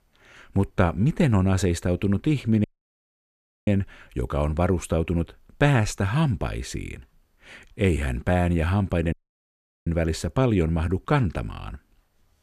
Mutta miten on aseistautunut ihminen, joka on varustautunut päästä hampaisiin? Ei hän pään ja hampaiden välissä paljon mahdu kantamaan.